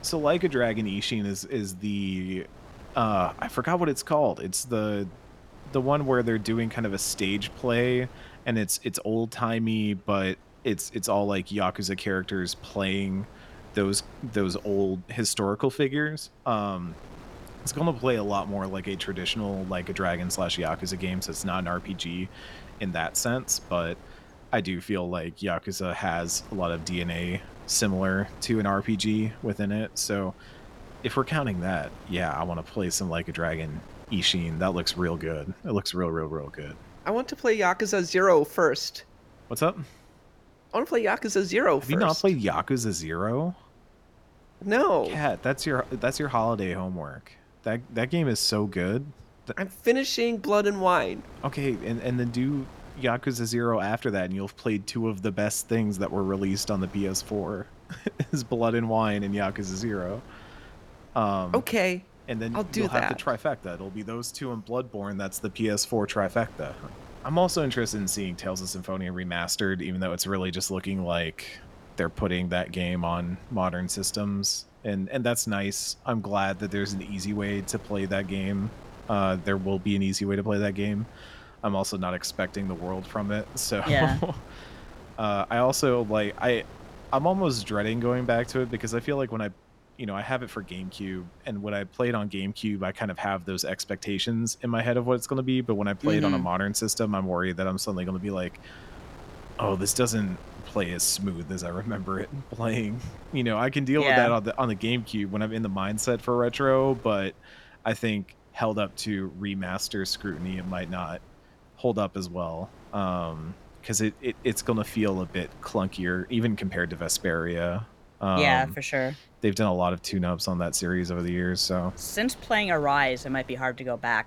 So, like a Dragon Ishin is is the, uh I forgot what it's called. It's the the one where they're doing kind of a stage play, and it's it's old timey, but it's it's all like yakuza characters playing those those old historical figures. Um. It's going to play a lot more like a traditional, like a Dragon Slash Yakuza game. So it's not an RPG in that sense, but I do feel like Yakuza has a lot of DNA similar to an RPG within it. So if we're counting that, yeah, I want to play some Like a Dragon Ishin. That looks real good. It looks real, real, real good. I want to play Yakuza Zero first. What's up? I want to play Yakuza Zero. First. Have you not played Yakuza Zero? No. Cat, that's your that's your holiday homework. That, that game is so good. I'm finishing Blood and Wine. Okay, and, and then do Yakuza 0 after that and you'll have played two of the best things that were released on the PS4 is Blood and Wine and Yakuza 0. Um okay. And then I'll you'll do have that. the trifecta. It'll be those two and Bloodborne that's the PS4 trifecta. I'm also interested in seeing Tales of Symphonia remastered even though it's really just looking like they're putting that game on modern systems and and that's nice i'm glad that there's an easy way to play that game uh there will be an easy way to play that game i'm also not expecting the world from it so yeah. uh i also like i i'm almost dreading going back to it because i feel like when i you know i have it for gamecube and when i played on gamecube i kind of have those expectations in my head of what it's going to be but when i play mm-hmm. it on a modern system i'm worried that i'm suddenly going to be like Oh, this doesn't play as smooth as I remember it playing. You know, I can deal yeah. with that on the, on the GameCube when I'm in the mindset for retro, but I think held up to remaster scrutiny, it might not hold up as well because um, it, it it's going to feel a bit clunkier, even compared to Vesperia. Um, yeah, for sure. They've done a lot of tune-ups on that series over the years. So since playing Arise, it might be hard to go